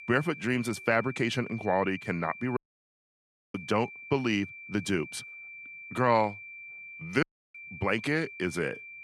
Barefoot Dreams' fabrication and quality cannot be replicated. don't believe the dupes, girl. This blanket is it.